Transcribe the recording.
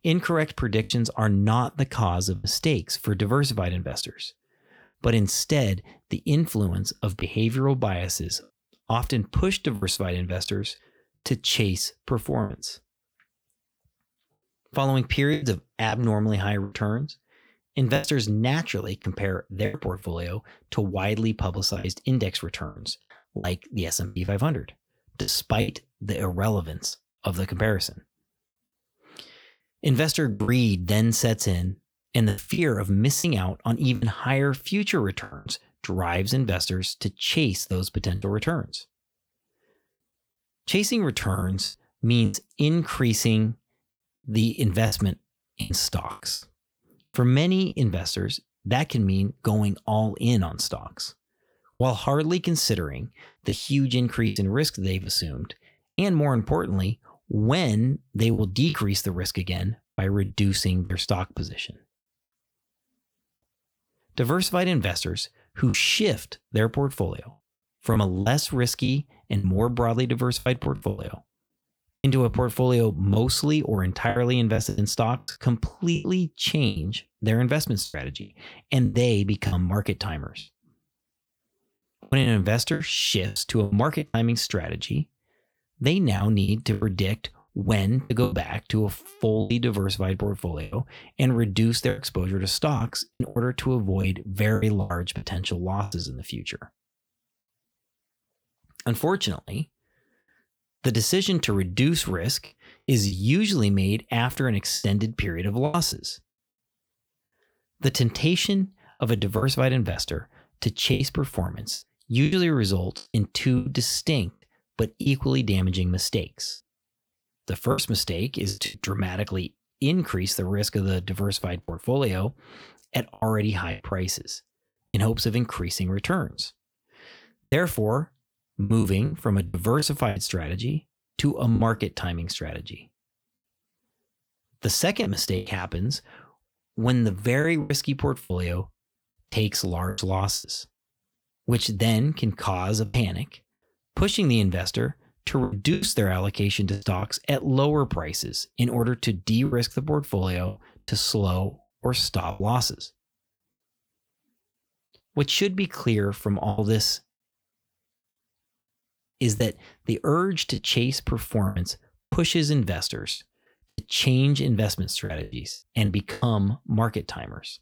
incorrect predictions are not the cause of mistakes for diversified investors but instead the influence of behavioral biases often push diversified investors to chase performance following periods of abnormally high returns investors naturally compare their portfolio to widely publicized index returns like the s&p 500 despite the irrelevance of the comparison Investor greed then sets in, and the fear of missing out on even higher future returns drives investors to chase those potential returns. Chasing returns means increasing the investment in stocks. For many investors, that can mean going all in on stocks, while hardly considering the huge increase in risk they've assumed, and more importantly, when they will decrease the risk again by reducing their stock position. Diversified investors who shift their portfolio from a less risky and more broadly diversified portfolio into a portfolio mostly or entirely invested in stocks completely change their investment strategy and they become market timers. When an investor shifts to a market timing strategy, they now need to predict when to go back to a fully diversified portfolio and reduce their exposure to stocks in order to avoid very large potential losses in the future. Unfortunately, the decision to reduce risk is usually made after an extended period of losses. The temptation of a diversified investor to chase performance usually results in two distinct. But equally damaging mistakes. The first mistake is to dramatically increase the risk of the diversified portfolio at already high prices in hopes of increasing returns. Therefore, moving from a diversified strategy to a market timing strategy. The second mistake happens when the very risky portfolio takes large losses, which then can cause a panic. Pushing the investor to reduce their allocation to stocks at lower prices in order to de risk the portfolio to slow or stop losses. What should be clear from all this is that the urge to chase performance pushes investors to change investment strategies and become market timers.